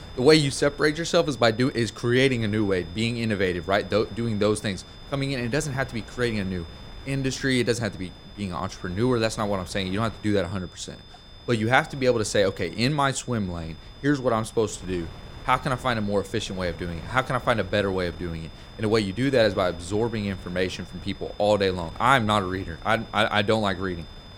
the way you separate yourself is by do is creating a new way, being innovative, right? Do, doing those things. Coming in it doesn't have to be creating a new Industry, it doesn't have to be being an entrepreneur. That's not what I'm saying. You don't have to do that 100%. But you have to be able to say, okay, in my swim lane, here's what I'm supposed to do. How can I find a more efficient way of doing it? How can I find a better way of doing it? And the way you do that is by absorbing information from people all day long. I'm not a reader, I, I, I don't like reading,